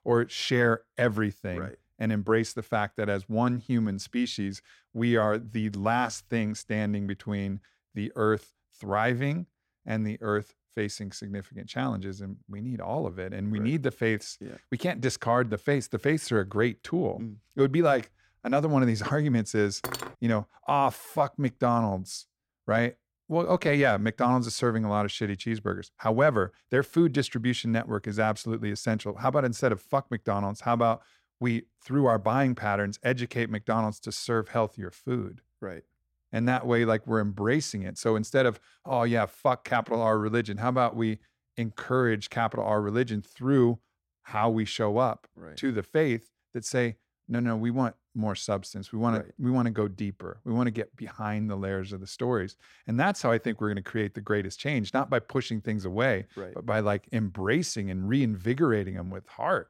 or share everything. Right. And embrace the fact that as one human species, we are the last thing standing between the earth thriving and the earth facing significant challenges. And we need all of it. And we need the faiths. We can't discard the faiths. The faiths are a great tool. Mm. It would be like another one of these arguments is, you know, ah, fuck McDonald's, right? Well, okay, yeah, McDonald's is serving a lot of shitty cheeseburgers. However, their food distribution network is absolutely essential. How about instead of fuck McDonald's, how about? we through our buying patterns educate McDonald's to serve healthier food right and that way like we're embracing it so instead of oh yeah fuck capital R religion how about we encourage capital R religion through how we show up right. to the faith that say no no we want more substance we want right. to we want to go deeper we want to get behind the layers of the stories and that's how i think we're going to create the greatest change not by pushing things away right. but by like embracing and reinvigorating them with heart